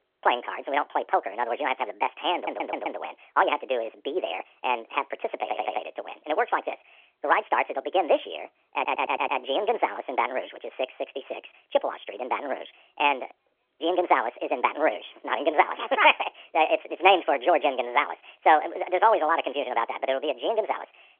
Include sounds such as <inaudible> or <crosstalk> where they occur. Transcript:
playing cards and we don't play poker. In other words, you don't have to have the best hand to win. All you have to do is be there and have participated to win. And it works like this. The ride starts, it'll begin this year at gian gonzalez in baton rouge which is 666 chippewa street in baton rouge and gian gonzalez is in baton rouge not in Gonzales. that's right <laughs> it's, it's named for george N. gonzalez so there's always a lot of confusion about that but it'll be at gian gonzalez